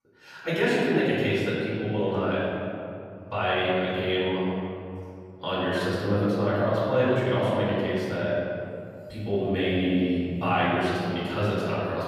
I guess you could make a case that people will not buy a game on your system if it's not crossplay, but you could also make a case that people may buy your system because it's not cross